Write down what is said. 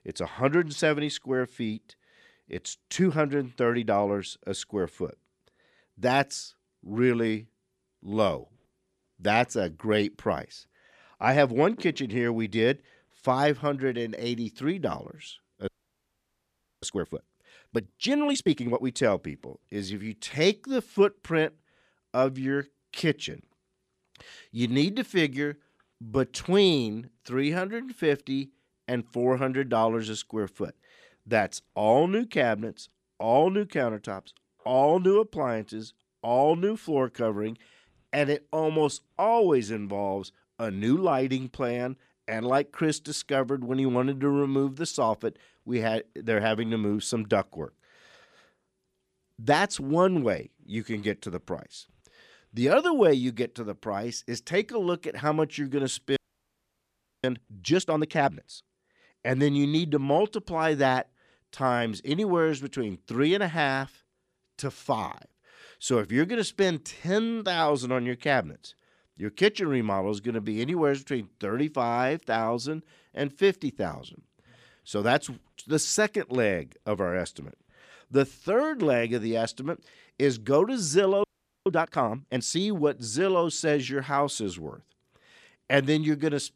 It's 170 square feet, it's $230 a square foot. That's Really low. That's a great price. I have one kitchen here. We did five hundred and eighty-three dollars a square foot. But generally speaking, what we tell people is if you take the footprint of your kitchen, you need to figure between three hundred and fifty and four hundred dollars a square foot. That's all new cabinets, all new countertops, all new appliances all new floor covering and it almost always involves a new lighting plan. And like Chris discovered when he wanted to remove the soffit we had they're having to move some ductwork. That's one way you can get to the price. The other way you get to the price is take a look at how much you're going to spend just on the cabinets and then you need to multiply that times anywheres between three and a half to five. So, if you're going to spend $10,000 on your cabinets, your kitchen remodel is going to be anywhere between $35,000 and $50,000. So, that's the second leg of our estimate. The third leg of the estimate is go to Zillow.com and see what Zillow says your house is worth. And then you're going to